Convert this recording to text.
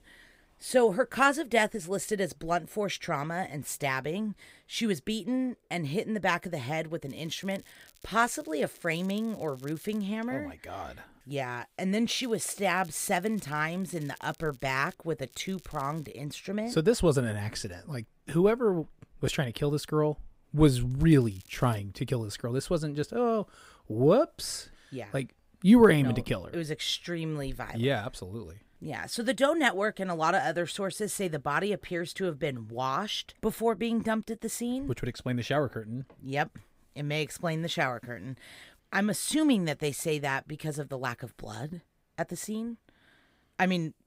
So, her cause of death is listed as blunt force trauma and stabbing. She was beaten and hit in the back of the head with an instrument, possibly a framing or roofing hammer. Oh, my God. Yeah. And then she was stabbed seven times in the upper back with a two pronged instrument. So, this wasn't an accident. Like, whoever was trying to kill this girl was really trying to kill this girl. This wasn't just, oh, whoops. Yeah. Like, you were aiming to kill her. It was extremely violent. Yeah, absolutely. Yeah, so the Doe Network and a lot of other sources say the body appears to have been washed before being dumped at the scene. Which would explain the shower curtain. Yep. It may explain the shower curtain. I'm assuming that they say that because of the lack of blood at the scene. I mean,